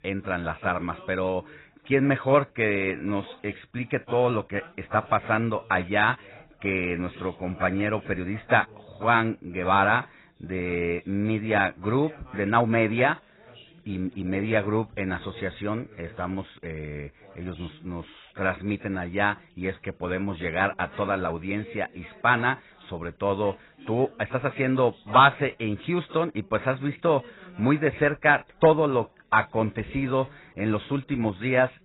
entran las armas. Pero, ¿quién mejor que nos explique todo lo que está pasando allá que nuestro compañero periodista Juan Guevara de Media Group, de Now Media? Y Media Group en asociación estamos, eh, ellos nos, nos transmiten allá y es que podemos llegar a toda la audiencia hispana, sobre todo tú estás haciendo base en Houston y pues has visto muy de cerca todo lo acontecido en los últimos días,